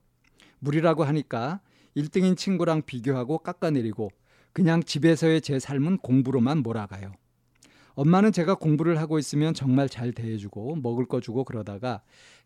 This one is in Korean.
무리라고 하니까 1등인 친구랑 비교하고 깎아내리고 그냥 집에서의 제 삶은 공부로만 몰아가요. 엄마는 제가 공부를 하고 있으면 정말 잘 대해주고 먹을 거 주고 그러다가